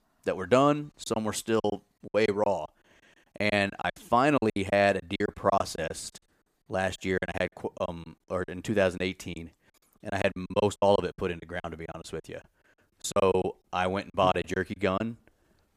that were done, some were still way raw, and I finally had a deer processed last year, and I had um or in two thousand eighteen, and I had most all of it put into ground to be honest with you, so I went and bought a jerky gun,